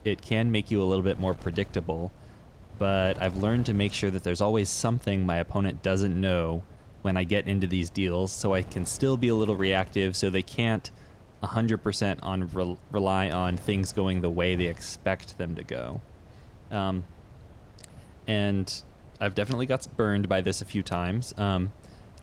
It can make you a little bit more predictable, but I've learned to make sure that there's always something my opponent doesn't know when I get into these deals so I can still be a little reactive so they can't 100% on re- rely on things going the way they expect them to go. Um, and I've definitely got burned by this a few times. Um,